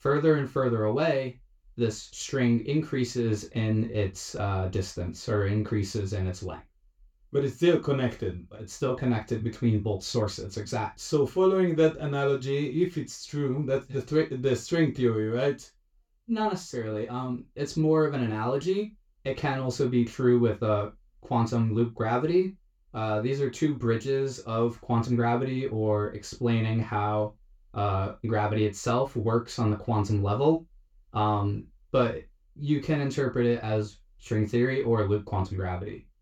further and further away, this string increases in its uh, distance or increases in its length. But it's still connected. It's still connected between both sources. Exactly. So, following that analogy, if it's true, that's the, th- the string theory, right? Not necessarily. Um, it's more of an analogy. It can also be true with uh, quantum loop gravity. Uh, these are two bridges of quantum gravity or explaining how uh, gravity itself works on the quantum level. Um, but you can interpret it as string theory or loop quantum gravity